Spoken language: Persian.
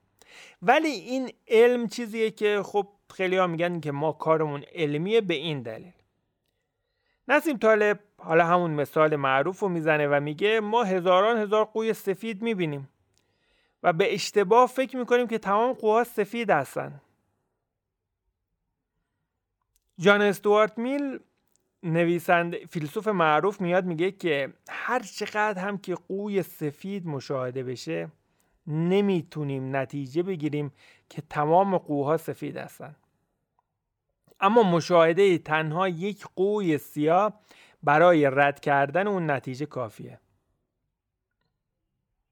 ولی این علم چیزیه که خب خیلی ها میگن که ما کارمون علمیه به این دلیل نسیم طالب حالا همون مثال معروف رو میزنه و میگه ما هزاران هزار قوی سفید میبینیم و به اشتباه فکر میکنیم که تمام قوها سفید هستن جان استوارت میل نویسند فیلسوف معروف میاد میگه که هر چقدر هم که قوی سفید مشاهده بشه نمیتونیم نتیجه بگیریم که تمام قوها سفید هستند. اما مشاهده تنها یک قوی سیاه برای رد کردن اون نتیجه کافیه.